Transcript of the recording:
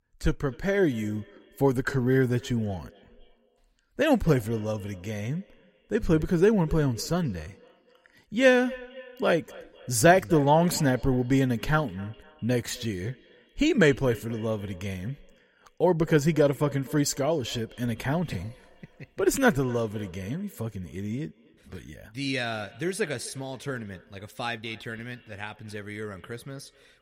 To prepare you for the career that you want they don't play for the love of the game they play because they want to play on sunday yeah like Zach the long snapper will be an accountant next year he may play for the love of the game or because he got a fucking free scholarship in accounting but it's not the love of the game you fucking idiot but yeah the uh there's like a small tournament like a five day tournament that happens every year around christmas